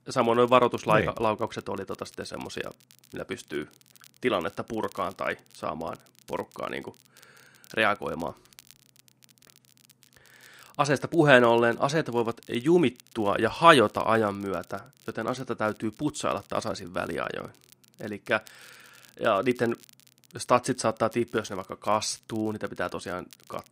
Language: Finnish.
samoin nuo varoituslaukaukset oli tota sitten semmoisia, millä pystyy tilannetta purkaan tai saamaan porukkaa niinku reagoimaan. Aseista puheen ollen, aseet voivat jumittua ja hajota ajan myötä, joten aseita täytyy putsailla tasaisin väliajoin. Elikkä, ja niiden... Statsit saattaa tippyä, jos ne vaikka kastuu, niitä pitää tosiaan